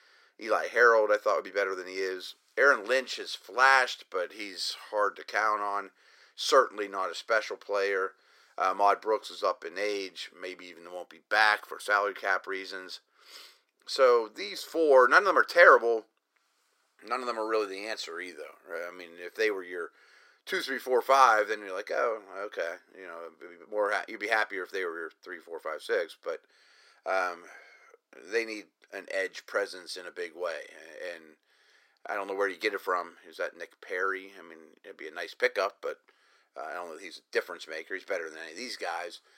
eli harold i thought would be better than he is aaron lynch has flashed but he's hard to count on certainly not a special player uh, maud brooks is up in age maybe even won't be back for salary cap reasons so these four none of them are terrible none of them are really the answer either right? i mean if they were your Two, three, four, five. Then you're like, oh, okay. You know, be more. Ha- you'd be happier if they were your three, four, five, six. But um, they need an edge presence in a big way. And I don't know where you get it from. Is that Nick Perry? I mean, it'd be a nice pickup, but uh, I don't know. He's a difference maker. He's better than any of these guys.